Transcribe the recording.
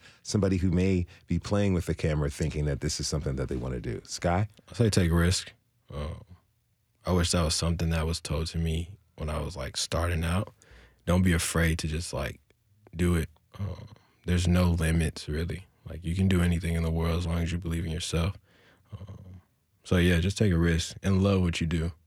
somebody who may be playing with the camera thinking that this is something that they want to do? Sky? i say take risk. Uh, I wish that was something that was told to me when I was like starting out. Don't be afraid to just like do it. Uh, there's no limits, really. Like you can do anything in the world as long as you believe in yourself. Um, so yeah, just take a risk and love what you do.